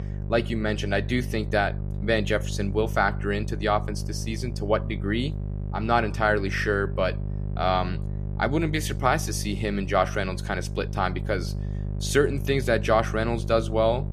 like you mentioned i do think that van Jefferson will factor into the offense this season to what degree I'm not entirely sure but um, I wouldn't be surprised to see him and Josh Reynolds kind of split time because certain things that Josh Reynolds does well,